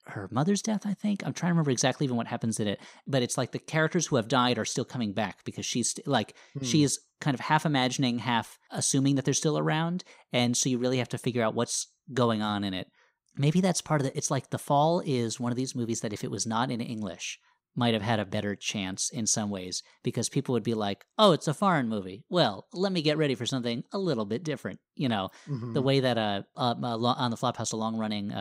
her mother's death, I think. I'm trying to remember exactly even what happens in it, but it's like the characters who have died are still coming back because she's st- like, mm-hmm. she is kind of half imagining, half assuming that they're still around. And so you really have to figure out what's going on in it. Maybe that's part of it. The- it's like The Fall is one of these movies that if it was not in English, might have had a better chance in some ways because people would be like, "Oh, it's a foreign movie." Well, let me get ready for something a little bit different. You know, mm-hmm. the way that uh, uh, on the Flophouse, a long running